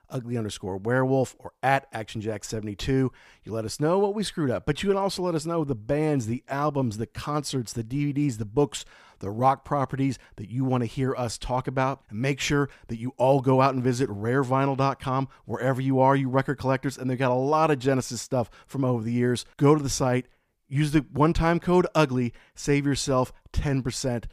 ugly underscore werewolf, or at actionjack72. You let us know what we screwed up, but you can also let us know the bands, the albums, the concerts, the DVDs, the books, the rock properties that you want to hear us talk about. Make sure that you all go out and visit rarevinyl.com, wherever you are, you record collectors, and they've got a lot of Genesis stuff from over the years. Go to the site, use the one time code ugly save yourself